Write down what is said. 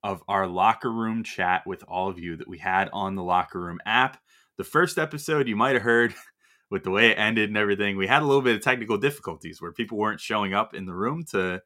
of our locker room chat with all of you that we had on the locker room app the first episode you might have heard with the way it ended and everything we had a little bit of technical difficulties where people weren't showing up in the room to uh,